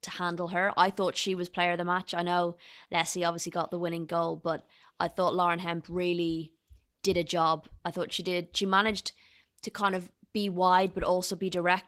to handle her i thought she was player of the match i know lesley obviously got the winning goal but i thought lauren hemp really did a job i thought she did she managed to kind of be wide but also be